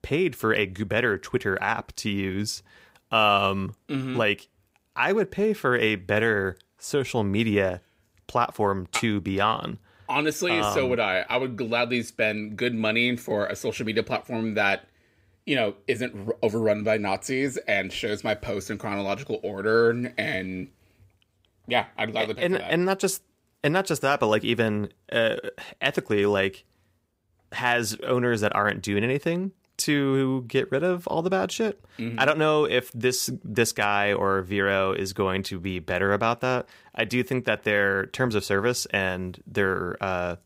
paid for a better Twitter app to use. Um, mm-hmm. Like, I would pay for a better social media platform to be on. Honestly, um, so would I. I would gladly spend good money for a social media platform that you know isn't overrun by nazis and shows my post in chronological order and yeah i'm glad and, and, and not just and not just that but like even uh, ethically like has owners that aren't doing anything to get rid of all the bad shit mm-hmm. i don't know if this this guy or vero is going to be better about that i do think that their terms of service and their uh